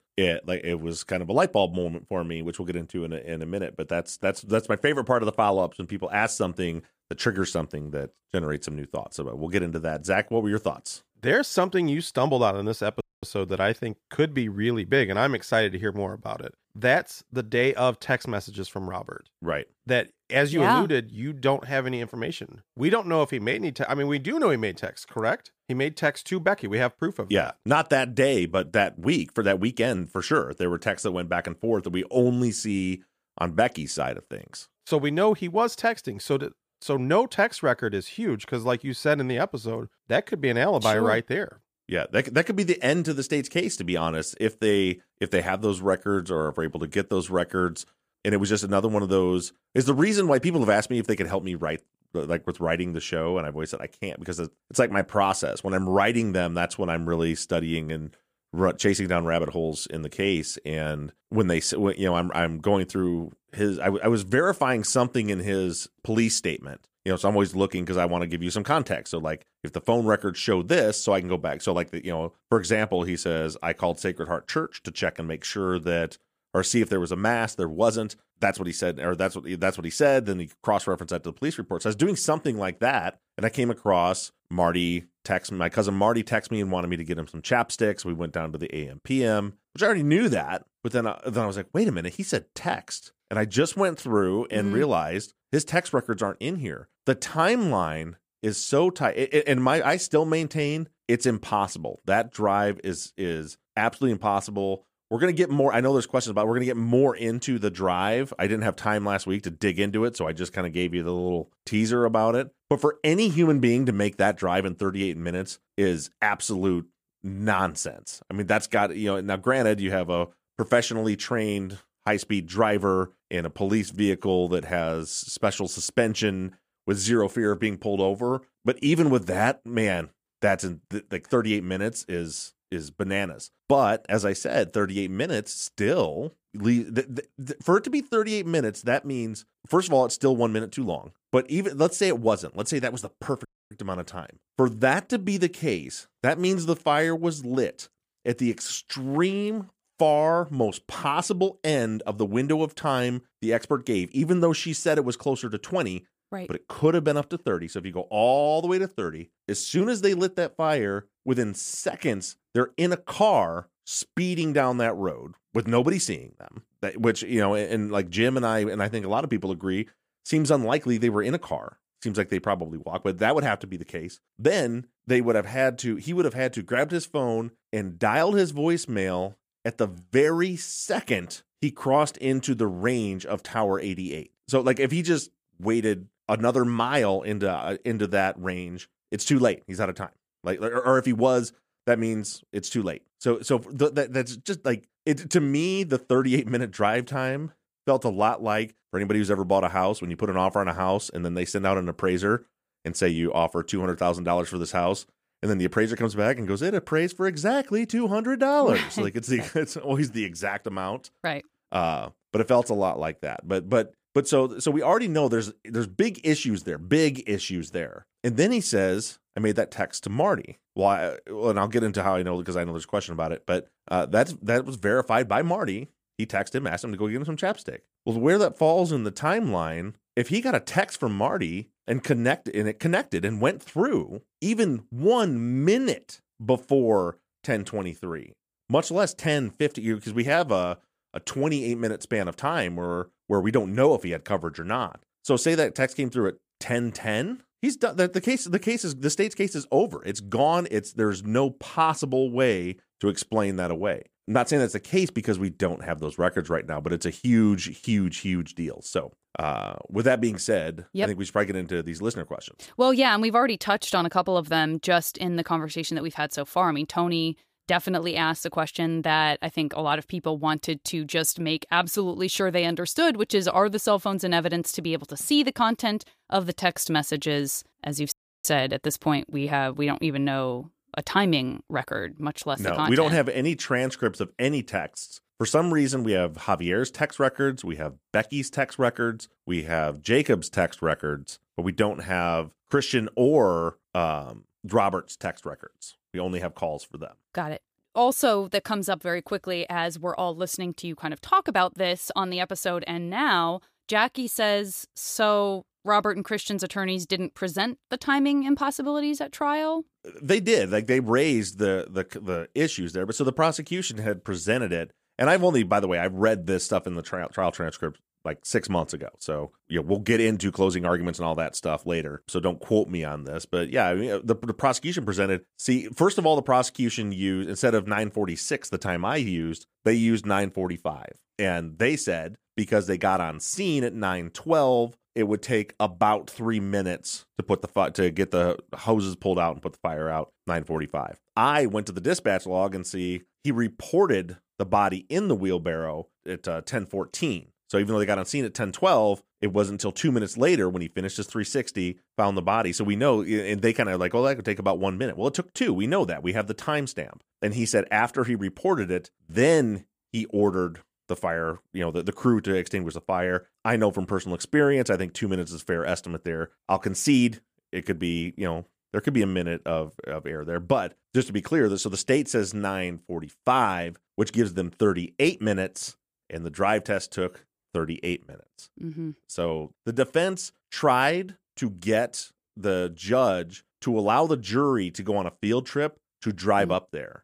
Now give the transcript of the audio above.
it like it was kind of a light bulb moment for me, which we'll get into in a, in a minute. But that's that's that's my favorite part of the follow ups when people ask something that triggers something that generates some new thoughts. So we'll get into that. Zach, what were your thoughts? There's something you stumbled on in this episode that I think could be really big, and I'm excited to hear more about it. That's the day of text messages from Robert, right? That, as you yeah. alluded, you don't have any information. We don't know if he made any. Te- I mean, we do know he made texts. Correct? He made texts to Becky. We have proof of. Yeah, that. Yeah, not that day, but that week for that weekend for sure. There were texts that went back and forth that we only see on Becky's side of things. So we know he was texting. So did so no text record is huge because like you said in the episode that could be an alibi sure. right there yeah that, that could be the end to the state's case to be honest if they if they have those records or are able to get those records and it was just another one of those is the reason why people have asked me if they could help me write like with writing the show and i've always said i can't because it's, it's like my process when i'm writing them that's when i'm really studying and r- chasing down rabbit holes in the case and when they say you know i'm, I'm going through his, I, w- I, was verifying something in his police statement. You know, so I'm always looking because I want to give you some context. So, like, if the phone records show this, so I can go back. So, like, the, you know, for example, he says I called Sacred Heart Church to check and make sure that or see if there was a mass. There wasn't. That's what he said, or that's what he, that's what he said. Then he cross referenced that to the police reports. So I was doing something like that, and I came across Marty text my cousin Marty texted me and wanted me to get him some chapsticks. We went down to the AM, PM, which I already knew that. But then, I, then I was like, wait a minute, he said text and i just went through and mm-hmm. realized his text records aren't in here the timeline is so tight it, it, and my i still maintain it's impossible that drive is is absolutely impossible we're going to get more i know there's questions about it, we're going to get more into the drive i didn't have time last week to dig into it so i just kind of gave you the little teaser about it but for any human being to make that drive in 38 minutes is absolute nonsense i mean that's got you know now granted you have a professionally trained high speed driver in a police vehicle that has special suspension with zero fear of being pulled over but even with that man that's in th- like 38 minutes is is bananas but as i said 38 minutes still le- th- th- th- for it to be 38 minutes that means first of all it's still 1 minute too long but even let's say it wasn't let's say that was the perfect amount of time for that to be the case that means the fire was lit at the extreme far most possible end of the window of time the expert gave even though she said it was closer to 20 right. but it could have been up to 30 so if you go all the way to 30 as soon as they lit that fire within seconds they're in a car speeding down that road with nobody seeing them that, which you know and, and like Jim and I and I think a lot of people agree seems unlikely they were in a car seems like they probably walked but that would have to be the case then they would have had to he would have had to grab his phone and dialed his voicemail at the very second he crossed into the range of Tower 88, so like if he just waited another mile into uh, into that range, it's too late. He's out of time. Like or if he was, that means it's too late. So so that that's just like it to me. The 38 minute drive time felt a lot like for anybody who's ever bought a house when you put an offer on a house and then they send out an appraiser and say you offer two hundred thousand dollars for this house. And then the appraiser comes back and goes, it appraised for exactly two hundred dollars. Like it's the, it's always the exact amount, right? Uh, but it felt a lot like that. But but but so so we already know there's there's big issues there, big issues there. And then he says, I made that text to Marty. Why? Well, well, and I'll get into how I know because I know there's a question about it. But uh, that's that was verified by Marty. He texted him, asked him to go get him some chapstick. Well, where that falls in the timeline? If he got a text from Marty. And connect, and it connected, and went through even one minute before ten twenty three, much less ten fifty. Because we have a, a twenty eight minute span of time where where we don't know if he had coverage or not. So say that text came through at ten ten. He's done. The, the case, the case is the state's case is over. It's gone. It's there's no possible way to explain that away. I'm not saying that's the case because we don't have those records right now. But it's a huge, huge, huge deal. So. Uh, with that being said, yep. I think we should probably get into these listener questions. Well, yeah, and we've already touched on a couple of them just in the conversation that we've had so far. I mean, Tony definitely asked a question that I think a lot of people wanted to just make absolutely sure they understood, which is: are the cell phones in evidence to be able to see the content of the text messages? As you've said, at this point, we have we don't even know a timing record, much less no, the no. We don't have any transcripts of any texts. For some reason, we have Javier's text records. We have Becky's text records. We have Jacob's text records, but we don't have Christian or um, Robert's text records. We only have calls for them. Got it. Also, that comes up very quickly as we're all listening to you kind of talk about this on the episode. And now Jackie says, "So Robert and Christian's attorneys didn't present the timing impossibilities at trial. They did. Like they raised the the, the issues there. But so the prosecution had presented it." And I've only, by the way, I've read this stuff in the trial, trial transcript like six months ago. So yeah, you know, we'll get into closing arguments and all that stuff later. So don't quote me on this, but yeah, I mean, the, the prosecution presented. See, first of all, the prosecution used instead of nine forty six, the time I used, they used nine forty five, and they said because they got on scene at nine twelve, it would take about three minutes to put the to get the hoses pulled out and put the fire out. Nine forty five. I went to the dispatch log and see he reported the body in the wheelbarrow at uh, 10.14. So even though they got on scene at 10.12, it wasn't until two minutes later when he finished his 360, found the body. So we know, and they kind of like, oh, that could take about one minute. Well, it took two. We know that. We have the timestamp. And he said after he reported it, then he ordered the fire, you know, the, the crew to extinguish the fire. I know from personal experience, I think two minutes is a fair estimate there. I'll concede it could be, you know, there could be a minute of, of error there but just to be clear so the state says 9.45 which gives them 38 minutes and the drive test took 38 minutes mm-hmm. so the defense tried to get the judge to allow the jury to go on a field trip to drive mm-hmm. up there